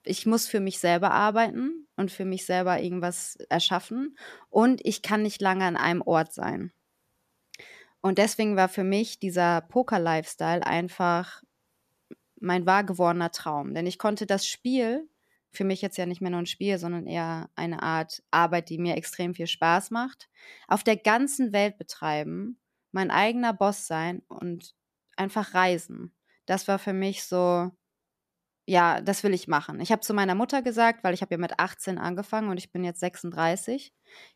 ich muss für mich selber arbeiten und für mich selber irgendwas erschaffen und ich kann nicht lange an einem Ort sein. Und deswegen war für mich dieser Poker-Lifestyle einfach mein wahrgewordener Traum. Denn ich konnte das Spiel für mich jetzt ja nicht mehr nur ein Spiel, sondern eher eine Art Arbeit, die mir extrem viel Spaß macht, auf der ganzen Welt betreiben, mein eigener Boss sein und einfach reisen. Das war für mich so ja, das will ich machen. Ich habe zu meiner Mutter gesagt, weil ich habe ja mit 18 angefangen und ich bin jetzt 36.